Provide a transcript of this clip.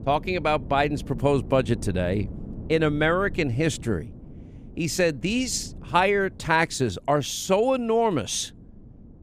talking about Biden's proposed budget today, in American history. He said, These higher taxes are so enormous